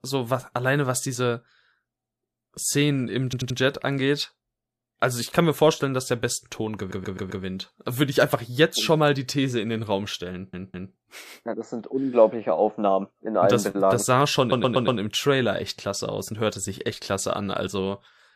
so was alleine was diese Szenen im Jet angeht. Also ich kann mir vorstellen, dass der beste Ton gewinnt. Würde ich einfach jetzt schon mal die These in den Raum stellen. Ja, das sind unglaubliche Aufnahmen in allen das, das sah schon im Trailer echt klasse aus und hörte sich echt klasse an. Also.